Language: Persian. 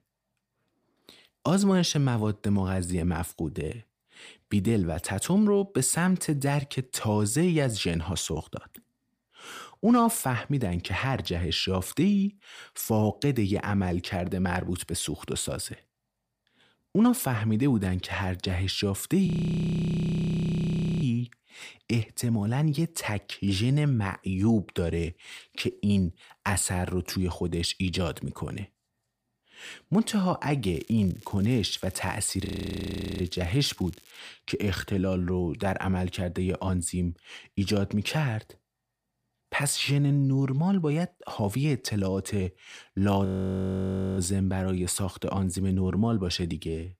آزمایش مواد مغذی مفقوده بیدل و تتم رو به سمت درک تازه ای از جنها سوخ داد. اونا فهمیدن که هر جهش یافته فاقد یه عمل کرده مربوط به سوخت و سازه. اونا فهمیده بودن که هر جهش یافته ای احتمالا یه تک معیوب داره که این اثر رو توی خودش ایجاد میکنه. منتها اگه این کنش و تأثیر جهش بود که اختلال رو در عمل کرده ی آنزیم ایجاد می کرد پس ژن نرمال باید حاوی اطلاعات لازم برای ساخت آنزیم نرمال باشه دیگه